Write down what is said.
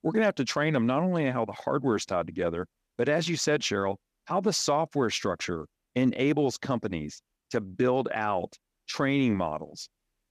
we're gonna have to train them not only how the hardware is tied together. But as you said, Cheryl, how the software structure enables companies to build out training models.